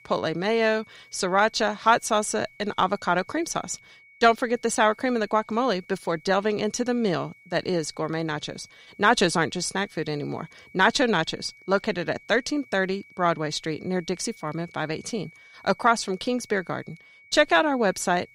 mayo, sriracha, hot salsa, and avocado cream sauce. Don't forget the sour cream and the guacamole before delving into the meal that is gourmet nachos. Nachos aren't just snack food anymore. Nacho Nachos, located at 1330 Broadway Street near Dixie Farm at 518, across from King's Beer Garden check out our website